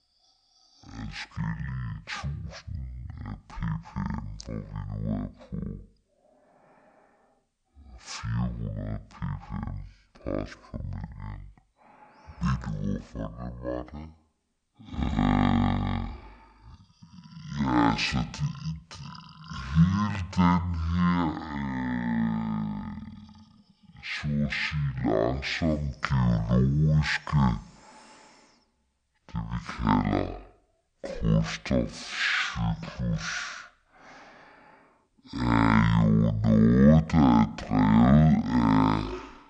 af skille i 1000 ppm, hvor vi nu er på 400 ppm parts per million. Ved du, hvorfor det var det? Øh, ja, altså det, det, hele den her, øh, så at sige, langsom geologiske, det vi kalder kulstofcyklus, er jo noget, der er drevet af